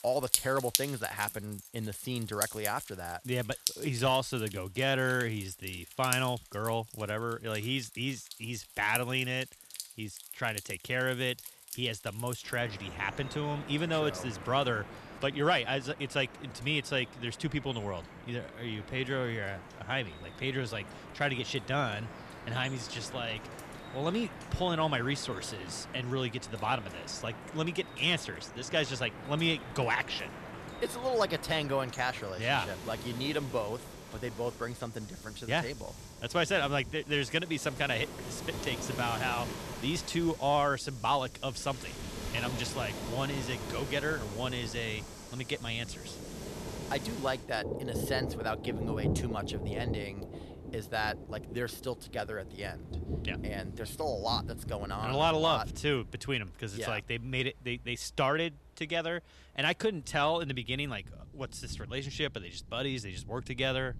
all the terrible things that happen in the scene directly after that. Yeah, but he's also the go getter, he's the final girl, whatever. Like he's he's he's battling it. He's trying to take care of it. He has the most tragedy happen to him, even though it's his brother. But you're right. It's like, to me, it's like there's two people in the world. Either are you Pedro or you're Jaime. Like Pedro's like trying to get shit done, and Jaime's just like, well, let me pull in all my resources and really get to the bottom of this. Like, let me get answers. This guy's just like, let me go action. It's a little like a tango and cash relationship. Like, you need them both, but they both bring something different to the table. That's why I said I'm like there's going to be some kind of hit, spit takes about how these two are symbolic of something. And I'm just like one is a go-getter and one is a let me get my answers. I do like that in a sense without giving away too much of the ending is that like they're still together at the end. Yeah. And there's still a lot that's going on. And a lot of love lot. too between them because it's yeah. like they made it they they started together and I couldn't tell in the beginning like what's this relationship? Are they just buddies? They just work together?